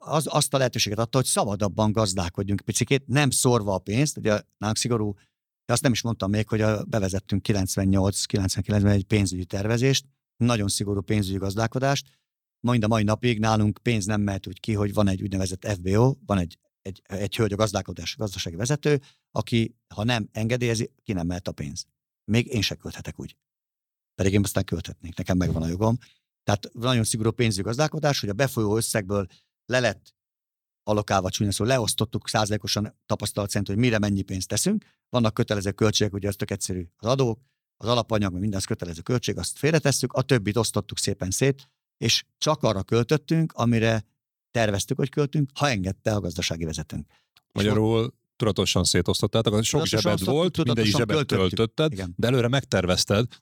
az, azt a lehetőséget adta, hogy szabadabban gazdálkodjunk picikét, nem szorva a pénzt, ugye nálunk szigorú, de azt nem is mondtam még, hogy a, bevezettünk 98 99 egy pénzügyi tervezést, nagyon szigorú pénzügyi gazdálkodást, majd a mai napig nálunk pénz nem mehet úgy ki, hogy van egy úgynevezett FBO, van egy, egy, egy hölgy a gazdálkodás gazdasági vezető, aki, ha nem engedélyezi, ki nem mehet a pénz még én se költhetek úgy. Pedig én aztán költhetnék, nekem megvan a jogom. Tehát nagyon szigorú pénzügyi gazdálkodás, hogy a befolyó összegből le lett alokálva leosztottuk százalékosan tapasztalat szerint, hogy mire mennyi pénzt teszünk. Vannak kötelező költségek, ugye az tök egyszerű az adók, az alapanyag, minden az kötelező költség, azt félretesszük, a többit osztottuk szépen szét, és csak arra költöttünk, amire terveztük, hogy költünk, ha engedte a gazdasági vezetőnk. Magyarul tudatosan szétosztottál, akkor sok tudatosan zsebed volt, mindegy is zsebet töltötted, igen. de előre megtervezted.